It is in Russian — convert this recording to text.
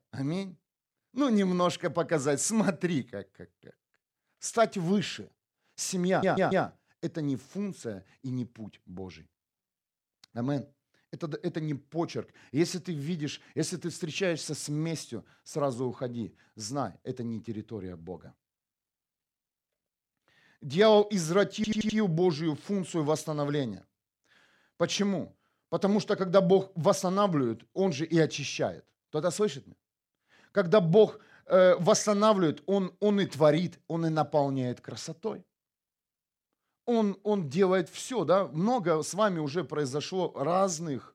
Аминь. Ну, немножко показать. Смотри, как, как, как. Стать выше. Семья – это не функция и не путь Божий. Аминь. Это, это не почерк. Если ты видишь, если ты встречаешься с местью, сразу уходи. Знай, это не территория Бога. Дьявол извратил Божью функцию восстановления. Почему? Потому что когда Бог восстанавливает, Он же и очищает. Тогда слышит? Когда Бог восстанавливает, Он, Он и творит, Он и наполняет красотой. Он, Он делает все. Да? Много с вами уже произошло разных